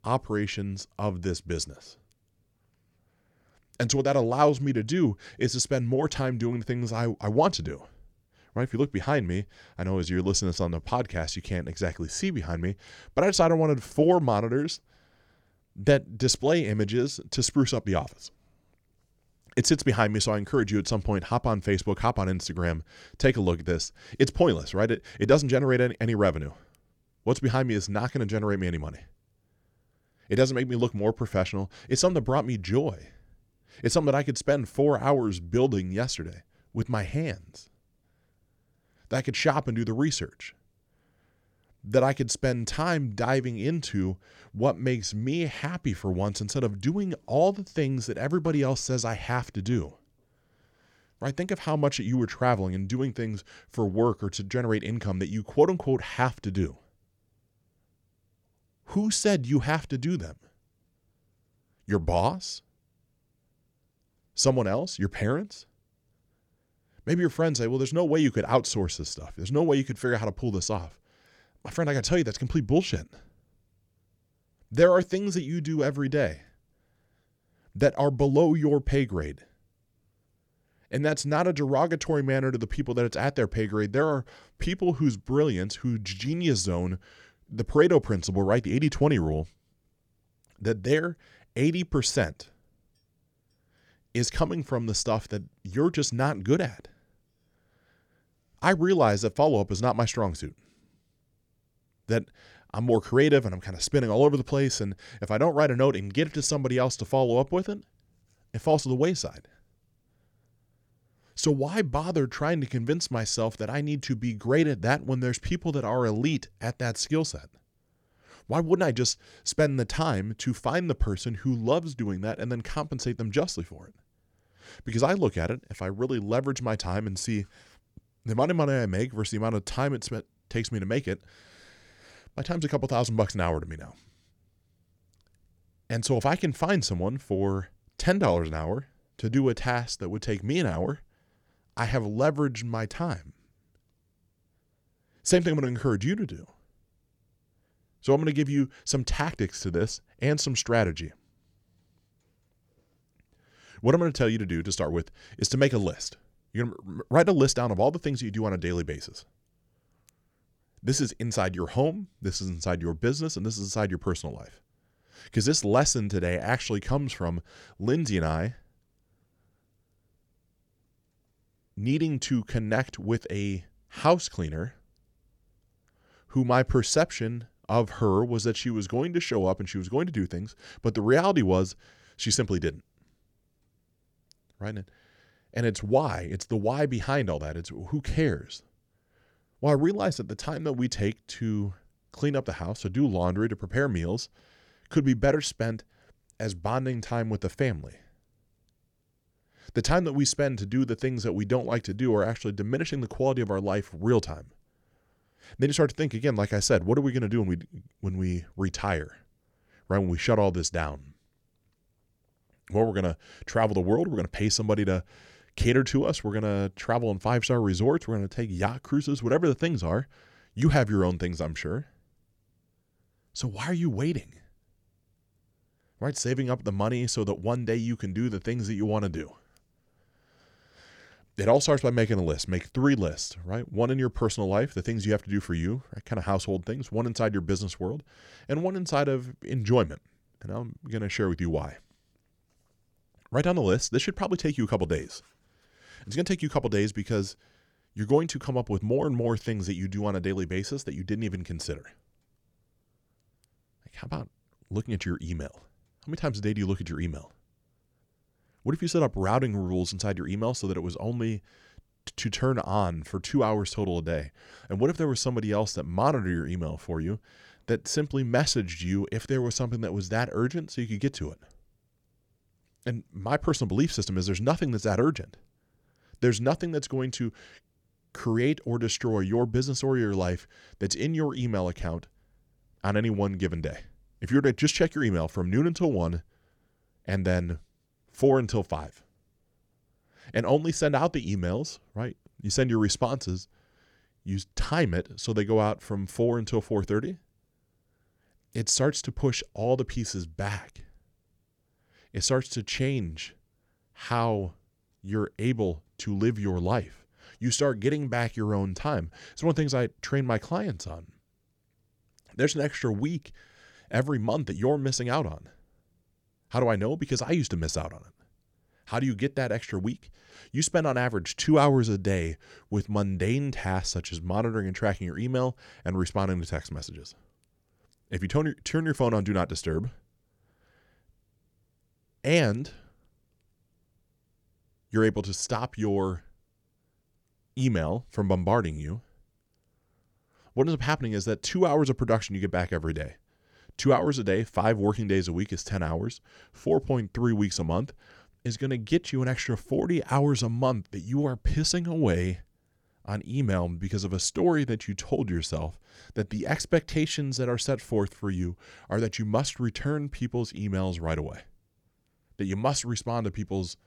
operations of this business and so what that allows me to do is to spend more time doing the things I, I want to do right if you look behind me i know as you're listening to this on the podcast you can't exactly see behind me but i decided i wanted four monitors that display images to spruce up the office it sits behind me, so I encourage you at some point, hop on Facebook, hop on Instagram, take a look at this. It's pointless, right? It, it doesn't generate any, any revenue. What's behind me is not going to generate me any money. It doesn't make me look more professional. It's something that brought me joy. It's something that I could spend four hours building yesterday with my hands, that I could shop and do the research that i could spend time diving into what makes me happy for once instead of doing all the things that everybody else says i have to do right think of how much that you were traveling and doing things for work or to generate income that you quote unquote have to do who said you have to do them your boss someone else your parents maybe your friends say well there's no way you could outsource this stuff there's no way you could figure out how to pull this off my friend, I got to tell you, that's complete bullshit. There are things that you do every day that are below your pay grade. And that's not a derogatory manner to the people that it's at their pay grade. There are people whose brilliance, whose genius zone, the Pareto principle, right? The 80 20 rule, that their 80% is coming from the stuff that you're just not good at. I realize that follow up is not my strong suit. That I'm more creative and I'm kind of spinning all over the place. And if I don't write a note and get it to somebody else to follow up with it, it falls to the wayside. So, why bother trying to convince myself that I need to be great at that when there's people that are elite at that skill set? Why wouldn't I just spend the time to find the person who loves doing that and then compensate them justly for it? Because I look at it, if I really leverage my time and see the amount of money I make versus the amount of time it takes me to make it, I time's a couple thousand bucks an hour to me now. And so, if I can find someone for $10 an hour to do a task that would take me an hour, I have leveraged my time. Same thing I'm going to encourage you to do. So, I'm going to give you some tactics to this and some strategy. What I'm going to tell you to do to start with is to make a list. You're going to write a list down of all the things that you do on a daily basis. This is inside your home. This is inside your business. And this is inside your personal life. Because this lesson today actually comes from Lindsay and I needing to connect with a house cleaner who my perception of her was that she was going to show up and she was going to do things. But the reality was she simply didn't. Right? And it's why. It's the why behind all that. It's who cares? Well, I realized that the time that we take to clean up the house, to do laundry, to prepare meals, could be better spent as bonding time with the family. The time that we spend to do the things that we don't like to do are actually diminishing the quality of our life. Real time. And then you start to think again. Like I said, what are we going to do when we when we retire, right? When we shut all this down? Well, we're going to travel the world. We're going to pay somebody to cater to us. we're going to travel in five-star resorts. we're going to take yacht cruises, whatever the things are. you have your own things, i'm sure. so why are you waiting? right, saving up the money so that one day you can do the things that you want to do. it all starts by making a list. make three lists, right? one in your personal life, the things you have to do for you, right? kind of household things, one inside your business world, and one inside of enjoyment. and i'm going to share with you why. write down the list. this should probably take you a couple of days. It's going to take you a couple of days because you're going to come up with more and more things that you do on a daily basis that you didn't even consider. Like, how about looking at your email? How many times a day do you look at your email? What if you set up routing rules inside your email so that it was only t- to turn on for two hours total a day? And what if there was somebody else that monitored your email for you that simply messaged you if there was something that was that urgent so you could get to it? And my personal belief system is there's nothing that's that urgent there's nothing that's going to create or destroy your business or your life that's in your email account on any one given day. if you were to just check your email from noon until one and then four until five and only send out the emails, right, you send your responses, you time it so they go out from four until 4.30, it starts to push all the pieces back. it starts to change how you're able, to live your life, you start getting back your own time. It's one of the things I train my clients on. There's an extra week every month that you're missing out on. How do I know? Because I used to miss out on it. How do you get that extra week? You spend on average two hours a day with mundane tasks such as monitoring and tracking your email and responding to text messages. If you turn your phone on, do not disturb. And you're able to stop your email from bombarding you what ends up happening is that two hours of production you get back every day two hours a day five working days a week is ten hours four point three weeks a month is going to get you an extra forty hours a month that you are pissing away on email because of a story that you told yourself that the expectations that are set forth for you are that you must return people's emails right away that you must respond to people's